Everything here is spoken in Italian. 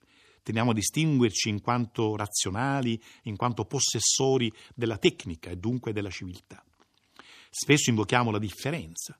teniamo a distinguerci in quanto razionali, in quanto possessori della tecnica e dunque della civiltà. Spesso invochiamo la differenza,